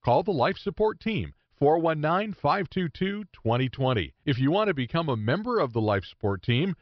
call the Life Support Team. 419 If you want to become a member of the LifeSport team,